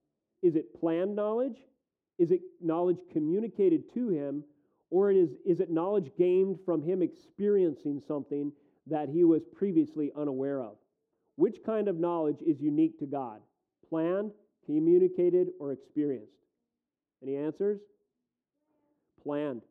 Is it planned knowledge? Is it knowledge communicated to him? Or is it knowledge gained from him experiencing something that he was previously unaware of? Which kind of knowledge is unique to God? Planned, communicated, or experienced? Any answers? Planned. planned.